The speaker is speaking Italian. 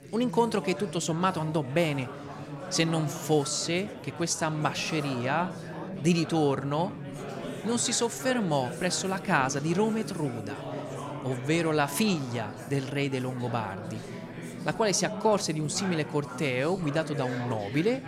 Un incontro che tutto sommato andò bene se non fosse che questa ambasceria di ritorno non si soffermò presso la casa di Rome Truda, ovvero la figlia del re dei Longobardi, la quale si accorse di un simile corteo guidato da un nobile.